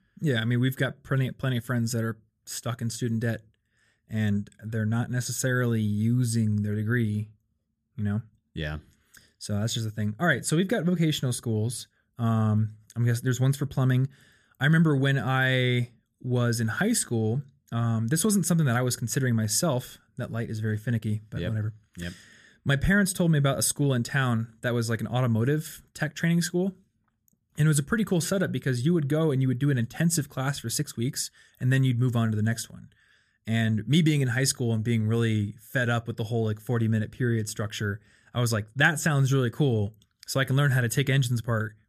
Yeah. I mean we've got plenty, plenty of friends that are stuck in student debt and they're not necessarily using their degree, you know? Yeah. So that's just a thing. All right. So we've got vocational schools. Um I'm guess there's ones for plumbing. I remember when I was in high school, um, this wasn't something that I was considering myself. That light is very finicky, but yep. whatever. Yep. My parents told me about a school in town that was like an automotive tech training school. And it was a pretty cool setup because you would go and you would do an intensive class for six weeks and then you'd move on to the next one. And me being in high school and being really fed up with the whole like 40 minute period structure, I was like, that sounds really cool. So I can learn how to take engines apart